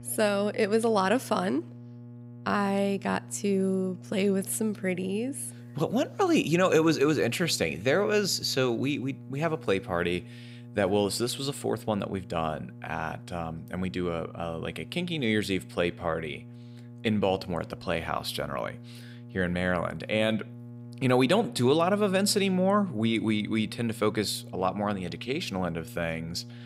so it was a lot of fun I got to play with some pretties. But one really, you know, it was it was interesting. There was so we we we have a play party that well, this was a fourth one that we've done at um and we do a, a like a kinky New Year's Eve play party in Baltimore at the Playhouse generally here in Maryland. And you know, we don't do a lot of events anymore. We we we tend to focus a lot more on the educational end of things.